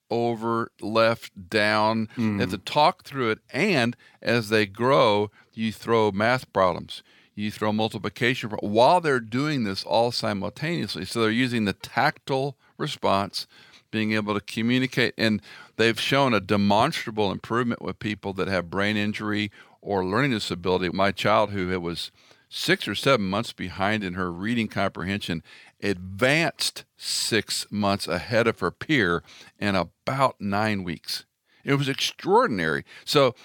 over, left, down. Hmm. They have to talk through it. And as they grow, you throw math problems. You throw multiplication problems. while they're doing this all simultaneously. So they're using the tactile response, being able to communicate. And they've shown a demonstrable improvement with people that have brain injury or learning disability. My child, who was six or seven months behind in her reading comprehension advanced six months ahead of her peer in about nine weeks. It was extraordinary. So